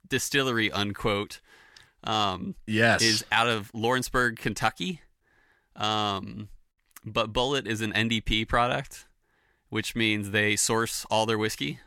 distillery, unquote. Um, yes. Is out of Lawrenceburg, Kentucky. Um, but Bullet is an NDP product, which means they source all their whiskey.